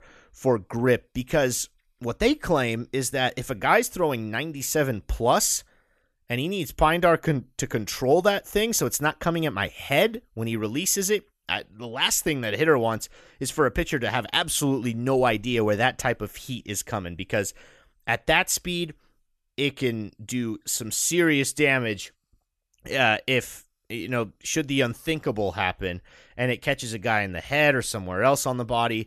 for grip because what they claim is that if a guy's throwing 97 plus and he needs pine tar con- to control that thing so it's not coming at my head when he releases it I, the last thing that a hitter wants is for a pitcher to have absolutely no idea where that type of heat is coming because at that speed it can do some serious damage uh, if you know should the unthinkable happen and it catches a guy in the head or somewhere else on the body